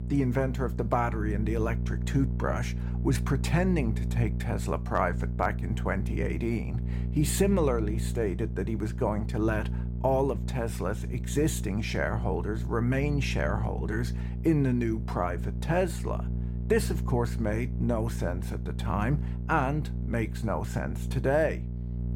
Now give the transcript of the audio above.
the inventor of the battery and the electric toothbrush, was pretending to take Tesla private back in 2018, he similarly stated that he was going to let all of Tesla's existing shareholders remain shareholders in the new private Tesla. This, of course, made no sense at the time and makes no sense today.